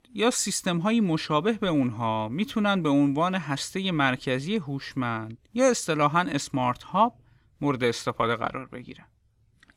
یا سیستم های مشابه به اونها میتونن به عنوان هسته مرکزی هوشمند یا اصطلاحا اسمارت هاب مورد استفاده قرار بگیرن.